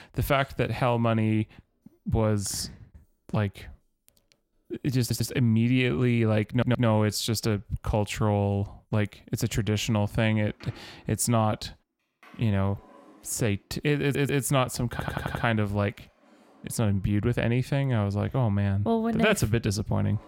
The fact that hell money was like it just immediately like, no, it's just a cultural like, it's a traditional thing. It it's not you know say t- it, it's not some kind of like it's not imbued with anything. I was like, oh man, well, th- that's f- a bit disappointing.